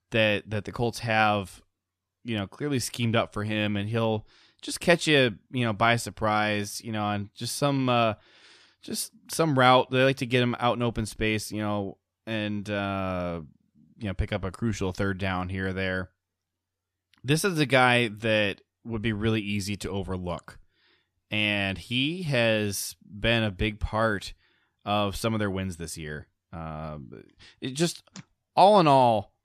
that that the colts have you know clearly schemed up for him and he'll just catch you you know by surprise you know on just some uh just some route they like to get him out in open space you know and uh you know pick up a crucial third down here or there this is a guy that would be really easy to overlook and he has been a big part of some of their wins this year uh, it just all in all